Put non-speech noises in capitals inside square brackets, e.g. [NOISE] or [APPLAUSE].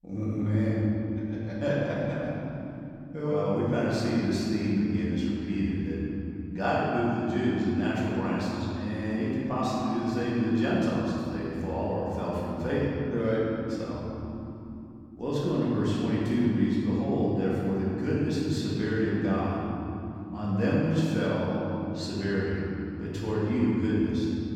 Oh, man. [LAUGHS] well, we've got to see this theme again is repeated that God removed the Jews, the natural branches, and he could possibly do the same to the Gentiles if they fall or fell from faith. Right. So, well, let's go into verse 22 it reads Behold, therefore, the goodness and severity of God on them which fell severity, but toward you goodness.